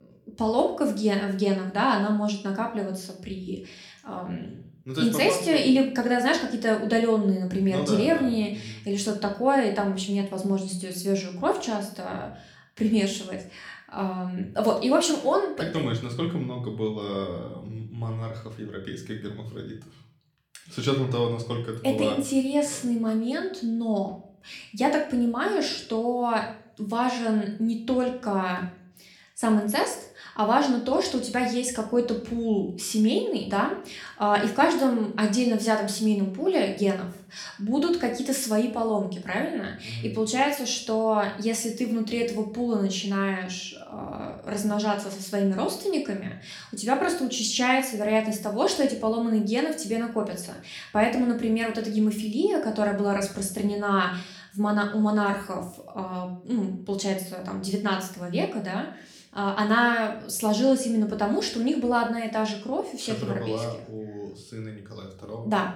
поломка в ген, в генах, да, она может накапливаться при э, ну, инцесте есть, или кто-то... когда знаешь какие-то удаленные, например, ну, деревни да, да, угу. или что-то такое, и там в общем нет возможности свежую кровь часто примешивать. Вот, и в общем, он... Как думаешь, насколько много было монархов европейских гермафродитов? С учетом того, насколько это... Это была... интересный момент, но я так понимаю, что важен не только сам инцест, а важно то, что у тебя есть какой-то пул семейный, да, и в каждом отдельно взятом семейном пуле генов будут какие-то свои поломки, правильно? Mm-hmm. И получается, что если ты внутри этого пула начинаешь э, размножаться со своими родственниками, у тебя просто учащается вероятность того, что эти поломанные гены в тебе накопятся. Поэтому, например, вот эта гемофилия, которая была распространена в мон... у монархов, э, ну, получается, там 19 века, да? Она сложилась именно потому, что у них была одна и та же кровь у всех европейских. У сына Николая II. Да.